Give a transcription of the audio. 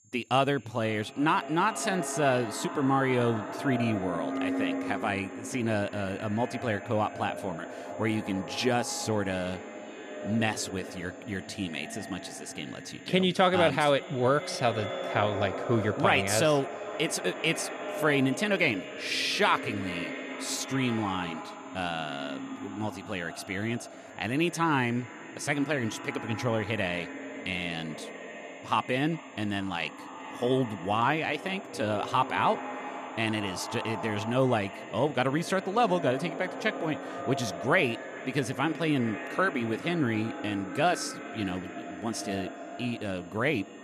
the other players not not since uh, Super Mario 3D World I think have I seen a, a, a multiplayer co-op platformer where you can just sort of mess with your, your teammates as much as this game lets you do Can you talk um, about how it works how the how like who you're playing Right so as? it's it's for a Nintendo game shockingly streamlined uh, multiplayer experience at any time a second player can just pick up a controller hit A and Hop in and then like hold Y, I think, to hop out. And it is just, it, there's no like oh, got to restart the level, got to take it back to checkpoint, which is great because if I'm playing Kirby with Henry and Gus, you know, wants to eat a grape